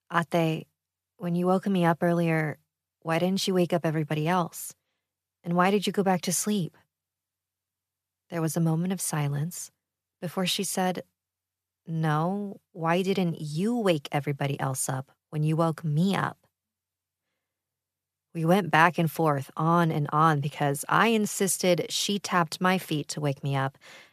Ate, when you woke me up earlier, why didn't you wake up everybody else? And why did you go back to sleep? There was a moment of silence before she said, No, why didn't you wake everybody else up when you woke me up? We went back and forth on and on because I insisted she tapped my feet to wake me up,